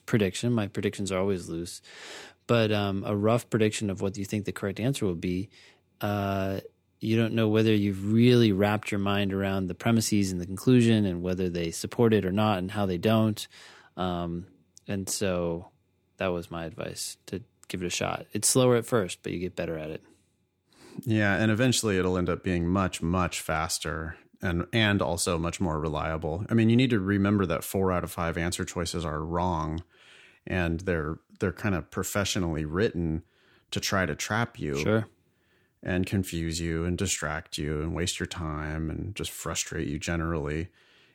prediction, my predictions are always loose, but um, a rough prediction of what you think the correct answer will be, uh, you don't know whether you've really wrapped your mind around the premises and the conclusion and whether they support it or not and how they don't. Um, and so that was my advice to give it a shot. It's slower at first, but you get better at it. Yeah. And eventually it'll end up being much, much faster and And also much more reliable, I mean you need to remember that four out of five answer choices are wrong, and they're they're kind of professionally written to try to trap you sure. and confuse you and distract you and waste your time and just frustrate you generally